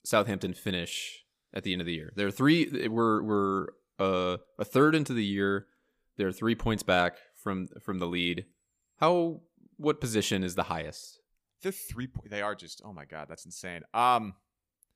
Southampton finish at the end of the year there are three we're, we're uh, a third into the year they're three points back from from the lead how what position is the highest are three point they are just oh my god that's insane um